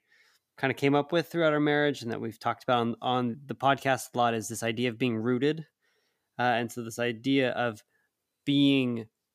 kind of came up with throughout our marriage and that we've talked about on, on the podcast a lot is this idea of being rooted, uh, and so this idea of being